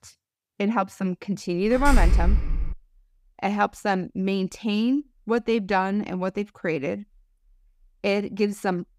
it helps them continue their momentum it helps them maintain what they've done and what they've created it gives them